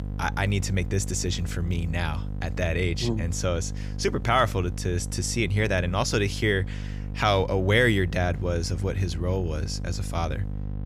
I need to make this decision for me now at that age, mm. and so it's super powerful to, to, to see and hear that, and also to hear how aware your dad was of what his role was as a father